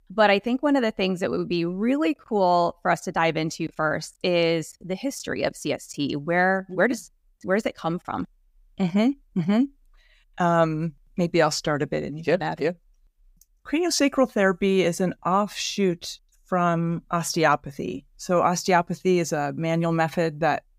but I think one of the things that would be really cool for us to dive into first is the history of CST where where does where does it come from mm-hmm, mm-hmm. um maybe I'll start a bit and you Matthew craniosacral therapy is an offshoot from osteopathy so osteopathy is a manual method that